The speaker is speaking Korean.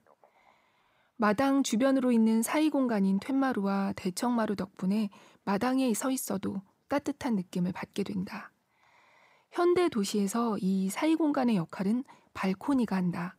마당 주변으로 있는 사이 공간인 툇마루와 대청마루 덕분에 마당에 서 있어도 따뜻한 느낌을 받게 된다. 현대 도시에서 이 사이공간의 역할은 발코니가 한다.